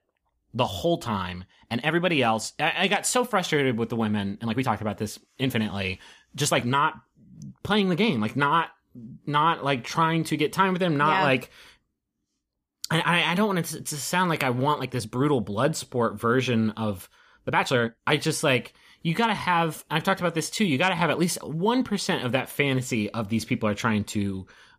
the whole time. And everybody else I got so frustrated with the women and like we talked about this infinitely, just like not playing the game, like not not like trying to get time with them, not yeah. like I I don't want it to sound like I want like this brutal blood sport version of The Bachelor. I just like you gotta have I've talked about this too, you gotta have at least one percent of that fantasy of these people are trying to